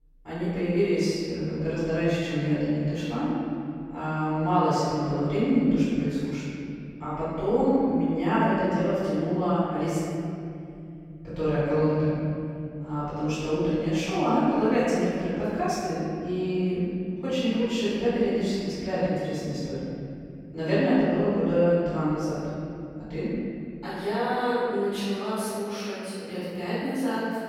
Они появились гораздо раньше, чем я до них дошла. Мало сильно было времени на то, чтобы их слушать. А потом меня в это дело втянула Алиса, которая колонка потому что утреннее шоу, она предлагает тебе некоторые подкасты, и хочешь не хочешь, а тебя периодически цепляют интересные истории. Наверное, это было года два назад. А ты? А я начала слушать лет пять назад,